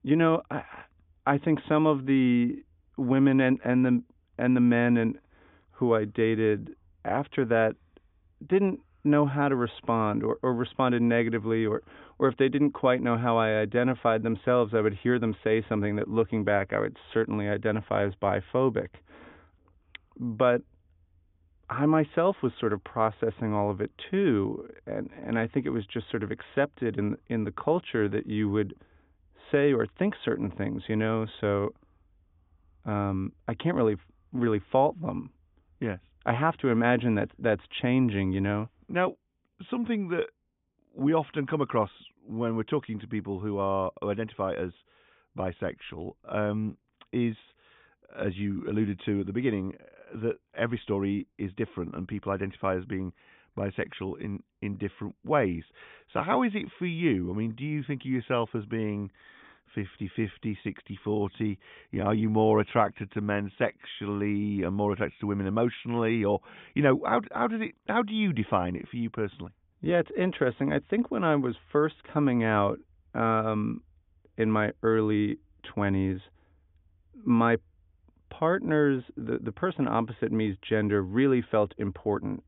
you know, I, I think some of the women and and the and the men and who I dated after that didn't. Know how to respond or, or responded negatively or or if they didn't quite know how I identified themselves, I would hear them say something that looking back, I would certainly identify as biphobic. But I myself was sort of processing all of it too, and, and I think it was just sort of accepted in in the culture that you would say or think certain things, you know, so um, I can't really really fault them. Yes, I have to imagine that that's changing, you know. Now, something that we often come across when we're talking to people who are who identify as bisexual um, is, as you alluded to at the beginning, that every story is different and people identify as being bisexual in, in different ways. So, how is it for you? I mean, do you think of yourself as being? 50 50 60 40 you know, are you more attracted to men sexually and more attracted to women emotionally or you know how, how does it how do you define it for you personally? Yeah, it's interesting. I think when I was first coming out um, in my early 20s, my partners the the person opposite me's gender really felt important